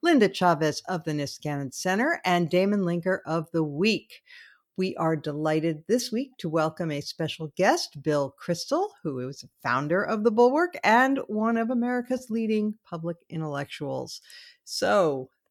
Linda Chavez of the Niskanen Center, and Damon Linker of The Week. We are delighted this week to welcome a special guest, Bill Crystal, who is a founder of the Bulwark and one of America's leading public intellectuals. So